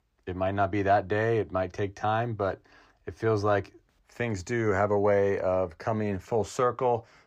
it might not be that day, it might take time, but it feels like things do have a way of coming full circle.